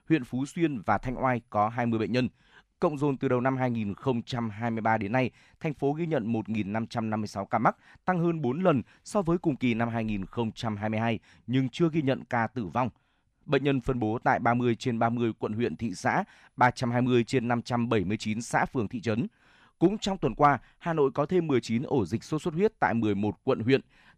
huyện Phú Xuyên và Thanh Oai có 20 bệnh nhân cộng dồn từ đầu năm 2023 đến nay, thành phố ghi nhận 1.556 ca mắc, tăng hơn 4 lần so với cùng kỳ năm 2022, nhưng chưa ghi nhận ca tử vong. Bệnh nhân phân bố tại 30 trên 30 quận huyện thị xã, 320 trên 579 xã phường thị trấn. Cũng trong tuần qua, Hà Nội có thêm 19 ổ dịch sốt xuất huyết tại 11 quận huyện,